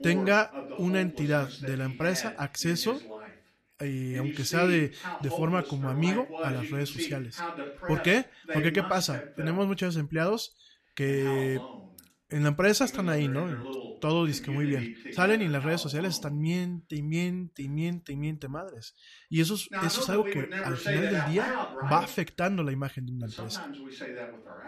tenga una entidad de la empresa acceso, eh, aunque sea de, de forma como amigo, a las redes sociales. ¿Por qué? Porque qué pasa? Tenemos muchos empleados que en la empresa están ahí, ¿no? Y todo dice muy bien. Salen y en las redes sociales están miente y miente y miente y miente, miente madres. Y eso es, eso es algo que al final del día va afectando la imagen de una empresa.